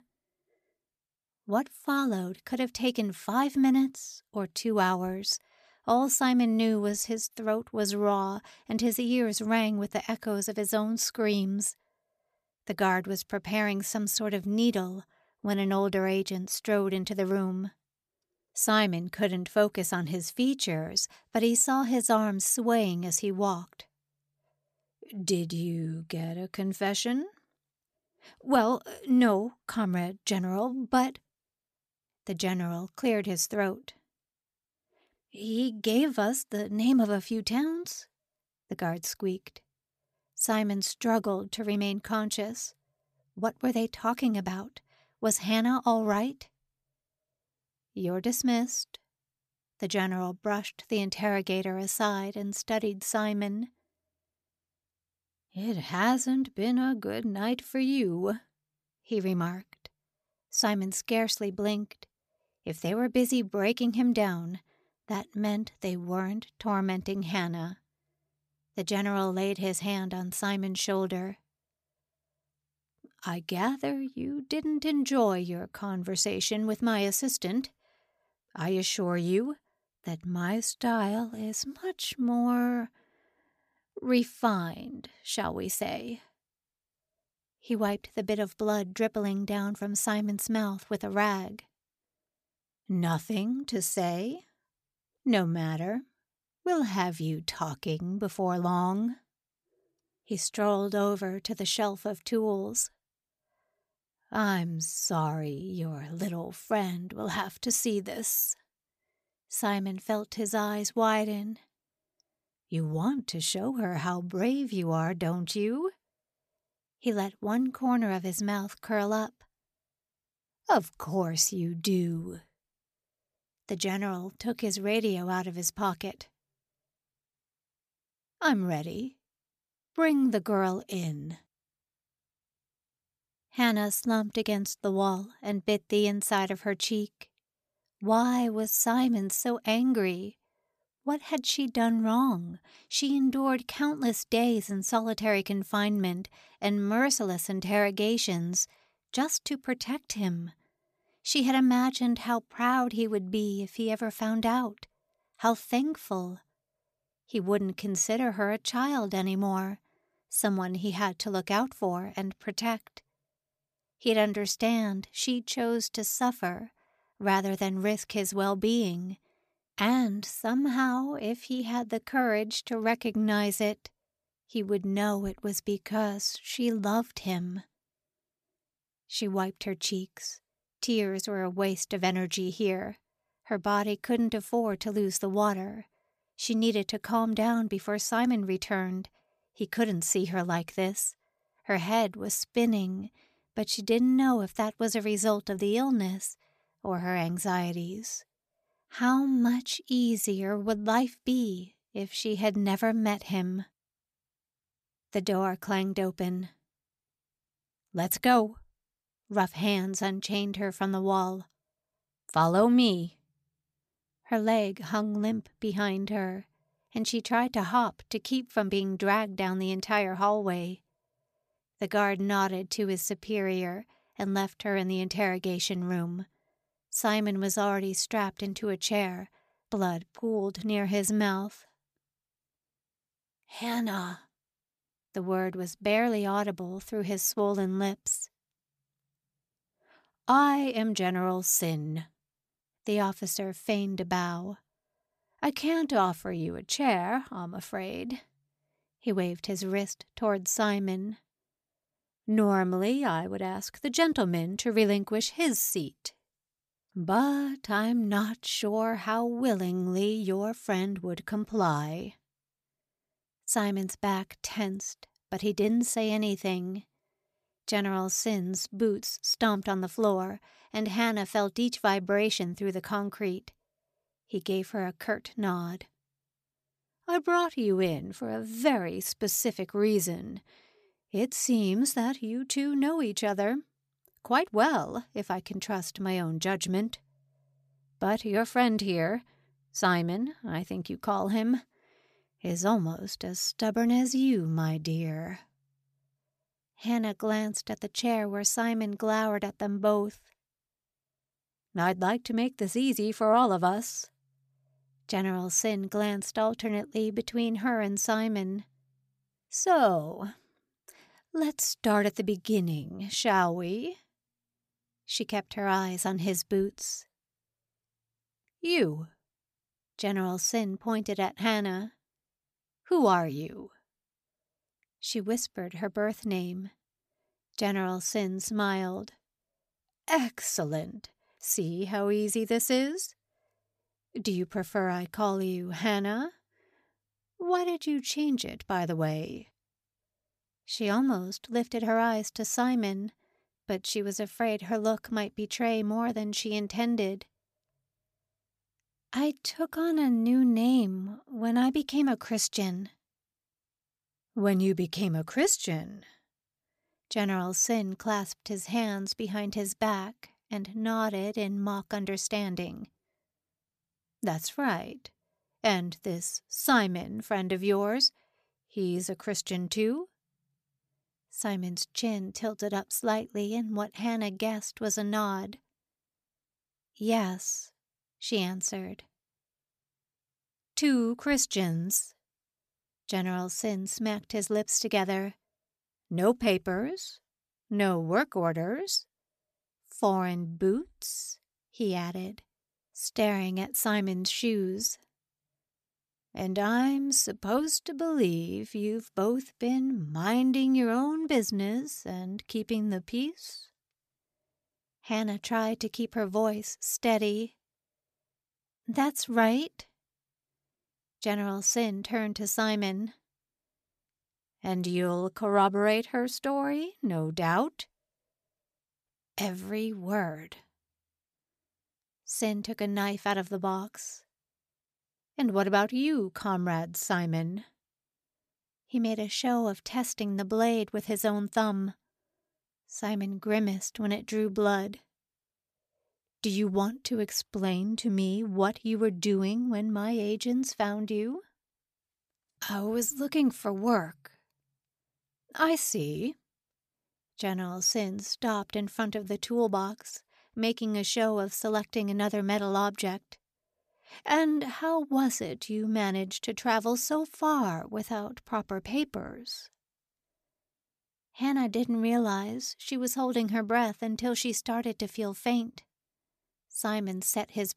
What followed could have taken five minutes or two hours. All Simon knew was his throat was raw and his ears rang with the echoes of his own screams. The guard was preparing some sort of needle when an older agent strode into the room. Simon couldn't focus on his features, but he saw his arms swaying as he walked. Did you get a confession? Well, no, Comrade General, but. The general cleared his throat. He gave us the name of a few towns, the guard squeaked. Simon struggled to remain conscious. What were they talking about? Was Hannah all right? You're dismissed. The general brushed the interrogator aside and studied Simon. It hasn't been a good night for you, he remarked. Simon scarcely blinked. If they were busy breaking him down, that meant they weren't tormenting Hannah. The General laid his hand on Simon's shoulder. I gather you didn't enjoy your conversation with my assistant. I assure you that my style is much more refined, shall we say. He wiped the bit of blood dripping down from Simon's mouth with a rag. Nothing to say? No matter. We'll have you talking before long. He strolled over to the shelf of tools. I'm sorry your little friend will have to see this. Simon felt his eyes widen. You want to show her how brave you are, don't you? He let one corner of his mouth curl up. Of course you do. The general took his radio out of his pocket. I'm ready. Bring the girl in. Hannah slumped against the wall and bit the inside of her cheek. Why was Simon so angry? What had she done wrong? She endured countless days in solitary confinement and merciless interrogations just to protect him. She had imagined how proud he would be if he ever found out, how thankful. He wouldn't consider her a child any more, someone he had to look out for and protect. He'd understand she chose to suffer rather than risk his well being, and somehow, if he had the courage to recognize it, he would know it was because she loved him. She wiped her cheeks. Tears were a waste of energy here. Her body couldn't afford to lose the water. She needed to calm down before Simon returned. He couldn't see her like this. Her head was spinning, but she didn't know if that was a result of the illness or her anxieties. How much easier would life be if she had never met him? The door clanged open. Let's go rough hands unchained her from the wall follow me her leg hung limp behind her and she tried to hop to keep from being dragged down the entire hallway the guard nodded to his superior and left her in the interrogation room simon was already strapped into a chair blood pooled near his mouth. hannah the word was barely audible through his swollen lips. I am General Sin. The officer feigned a bow. I can't offer you a chair, I'm afraid. He waved his wrist toward Simon. Normally, I would ask the gentleman to relinquish his seat. But I'm not sure how willingly your friend would comply. Simon's back tensed, but he didn't say anything. General Sin's boots stomped on the floor, and Hannah felt each vibration through the concrete. He gave her a curt nod. I brought you in for a very specific reason. It seems that you two know each other quite well, if I can trust my own judgment. But your friend here, Simon, I think you call him, is almost as stubborn as you, my dear. Hannah glanced at the chair where Simon glowered at them both. "I'd like to make this easy for all of us," General Sin glanced alternately between her and Simon, "so let's start at the beginning, shall we?" She kept her eyes on his boots. "You," General Sin pointed at Hannah, "who are you? She whispered her birth name. General Sin smiled. Excellent! See how easy this is? Do you prefer I call you Hannah? Why did you change it, by the way? She almost lifted her eyes to Simon, but she was afraid her look might betray more than she intended. I took on a new name when I became a Christian. When you became a Christian, General Sin clasped his hands behind his back and nodded in mock understanding. That's right. And this Simon friend of yours, he's a Christian too? Simon's chin tilted up slightly in what Hannah guessed was a nod. Yes, she answered. Two Christians. General Sin smacked his lips together. No papers, no work orders. Foreign boots, he added, staring at Simon's shoes. And I'm supposed to believe you've both been minding your own business and keeping the peace? Hannah tried to keep her voice steady. That's right. General Sin turned to Simon. "And you'll corroborate her story, no doubt?" "Every word." Sin took a knife out of the box. "And what about you, Comrade Simon?" He made a show of testing the blade with his own thumb. Simon grimaced when it drew blood. Do you want to explain to me what you were doing when my agents found you? I was looking for work. I see. General Sin stopped in front of the toolbox, making a show of selecting another metal object. And how was it you managed to travel so far without proper papers? Hannah didn't realize she was holding her breath until she started to feel faint. Simon set his